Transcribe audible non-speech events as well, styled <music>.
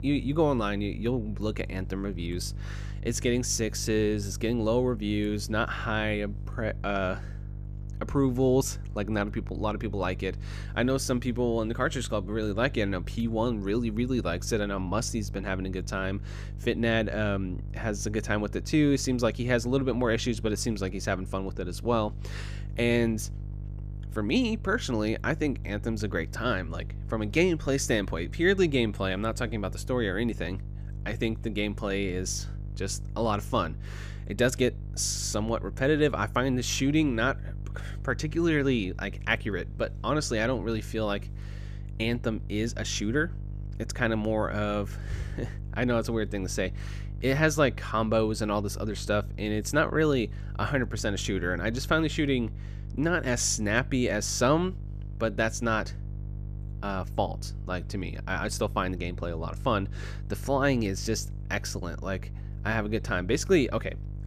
You you go online, you, you'll look at Anthem reviews. It's getting sixes, it's getting low reviews, not high. Pre- uh, Approvals, like not a people, a lot of people like it. I know some people in the cartridge club really like it. I know P1 really, really likes it. I know Musty's been having a good time. FitNad um, has a good time with it too. It seems like he has a little bit more issues, but it seems like he's having fun with it as well. And for me personally, I think Anthem's a great time. Like from a gameplay standpoint, purely gameplay, I'm not talking about the story or anything. I think the gameplay is just a lot of fun. It does get somewhat repetitive. I find the shooting not particularly like accurate but honestly I don't really feel like Anthem is a shooter it's kind of more of <laughs> I know it's a weird thing to say it has like combos and all this other stuff and it's not really 100% a shooter and I just find the shooting not as snappy as some but that's not a uh, fault like to me I-, I still find the gameplay a lot of fun the flying is just excellent like I have a good time basically okay